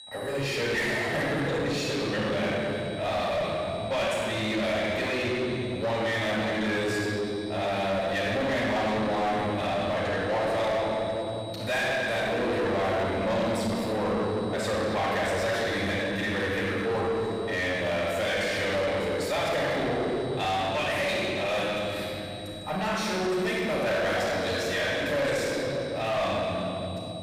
i really should i really should remember that um, but the uh, gilly one man, I believe it is. Uh, yeah, the one man modular blind, uh, by Drake Waterfowl that, that literally arrived moments before I started the podcast. I was actually getting, getting ready to hit record and, uh, FedEx showed up with it. So that was kind of cool. Um, but Hey, uh, I'm not sure what to think about that rascal just yet, because, um,